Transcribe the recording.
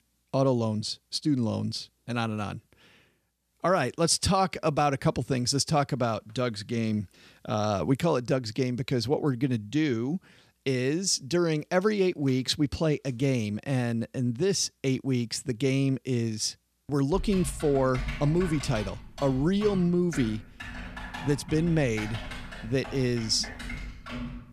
auto loans, student loans, and on and on. All right, let's talk about a couple things. Let's talk about Doug's game. Uh, we call it Doug's game because what we're going to do is during every 8 weeks we play a game and in this 8 weeks the game is we're looking for a movie title a real movie that's been made that is